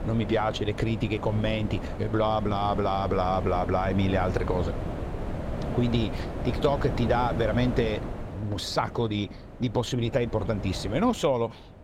Non mi piace, le critiche, i commenti, e bla bla bla bla bla bla e mille altre cose. Quindi TikTok ti dà veramente un sacco di, di possibilità importantissime. Non solo,